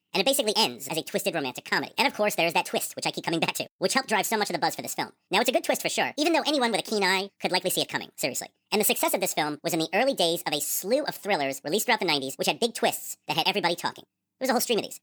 and it basically ends as a twisted romantic comedy. And of course, there is that twist, which I keep coming back to, which helped drive so much of the buzz for this film. Now, it's a good twist for sure, even though anyone with a keen eye could likely see it coming, seriously. And the success of this film was in the early days of a slew of thrillers released throughout the 90s, which had big twists that had everybody talking. There was a whole stream of these